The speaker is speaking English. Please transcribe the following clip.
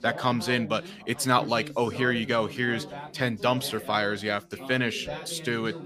that comes in, but it's not like, oh, here you go. Here's 10 dumpster fires you have to finish, Stu. It,